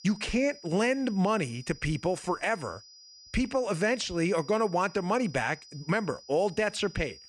You can't lend money to people forever. People eventually are gonna want their money back. Remember, all debts are paid.